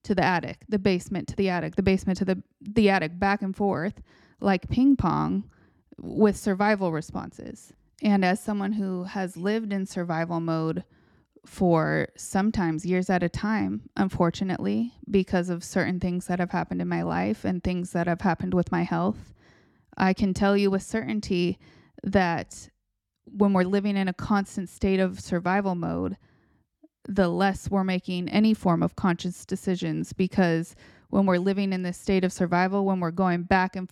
to the attic, the basement to the attic, the basement to the, the attic, back and forth like ping pong with survival responses. And as someone who has lived in survival mode, for sometimes years at a time, unfortunately, because of certain things that have happened in my life and things that have happened with my health, I can tell you with certainty that when we're living in a constant state of survival mode, the less we're making any form of conscious decisions. Because when we're living in this state of survival, when we're going back and